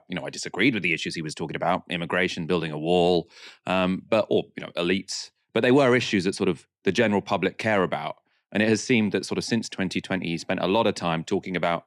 you know I disagreed with the issues he was talking about, immigration, building a wall, um, but or you know elites, but they were issues that sort of the general public care about. And it has seemed that sort of since 2020, he spent a lot of time talking about